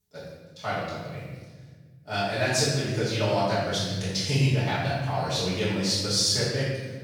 the title company. Uh, and that's simply because you don't want that person to continue to have that power. So we give them a specific